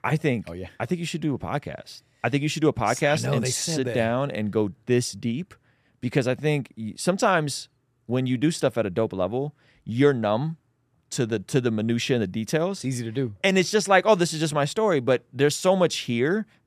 I think. Oh, yeah. I think you should do a podcast. I think you should do a podcast and sit that. down and go this deep, because I think you, sometimes when you do stuff at a dope level, you're numb to the to the minutiae and the details. It's easy to do. And it's just like, oh, this is just my story. But there's so much here